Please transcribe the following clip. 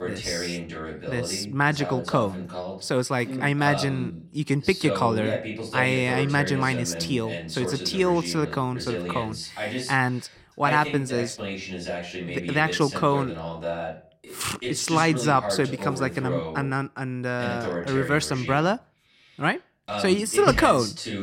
this this magical cone so it's like i imagine you can pick your color i i imagine mine is teal so it's a teal silicone sort of cone and what happens is the, the actual cone it slides up, so it becomes like an an and uh, a reverse umbrella, right? So it's still a cone.